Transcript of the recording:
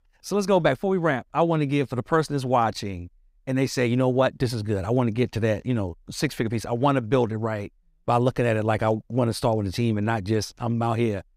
So, let's go back. Before we ramp, I want to give for the person that's watching and they say, you know what, this is good. I want to get to that, you know, six figure piece. I want to build it right by looking at it like I want to start with a team and not just, I'm out here